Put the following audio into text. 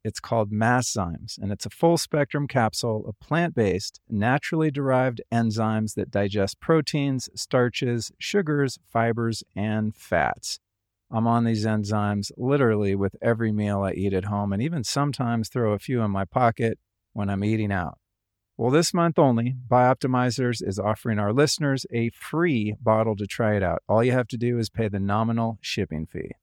It's called Masszymes, and it's a full spectrum capsule of plant based, naturally derived enzymes that digest proteins, starches, sugars, fibers, and fats. I'm on these enzymes literally with every meal I eat at home, and even sometimes throw a few in my pocket when I'm eating out. Well, this month only, Bioptimizers is offering our listeners a free bottle to try it out. All you have to do is pay the nominal shipping fee.